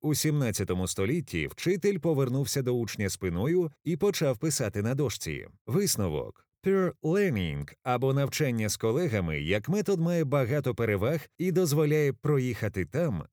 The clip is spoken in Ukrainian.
у 17 столітті вчитель повернувся до учня спиною і почав писати на дошці висновок. Peer Learning або навчання з колегами як метод має багато переваг і дозволяє проїхати там,